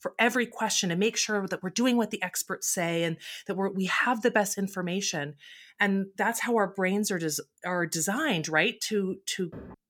for every question and make sure that we're doing what the experts say and that we're we have the best information. And that's how our brains are des- are designed, right? To to